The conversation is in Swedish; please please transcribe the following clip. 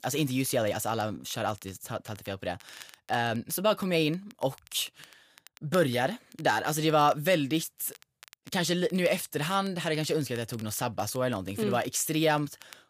Alltså inte UCLA, alltså alla kör alltid fel på det. Så bara kom jag in och började där. Alltså det var väldigt, kanske nu efterhand efterhand hade jag önskat att jag tog något så eller någonting för det var extremt.